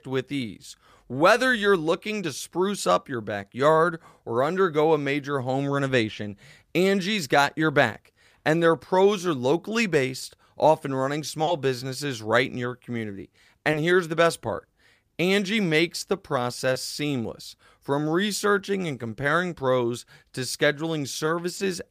with ease. Whether you're looking to spruce up your backyard or undergo a major home renovation, Angie's got your back. And their pros are locally based, often running small businesses right in your community. And here's the best part. Angie makes the process seamless from researching and comparing pros to scheduling services